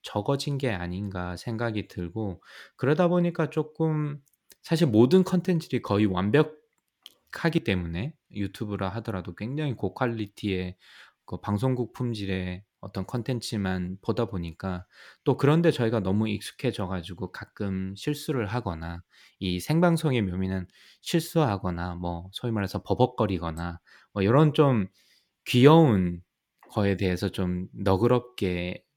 적어진 게 아닌가 생각이 들고, 그러다 보니까 조금 사실 모든 컨텐츠들이 거의 완벽하기 때문에 유튜브라 하더라도 굉장히 고퀄리티의 그 방송국 품질의 어떤 컨텐츠만 보다 보니까 또 그런데 저희가 너무 익숙해져가지고 가끔 실수를 하거나 이 생방송의 묘미는 실수하거나 뭐 소위 말해서 버벅거리거나 뭐 이런 좀 귀여운 거에 대해서 좀 너그럽게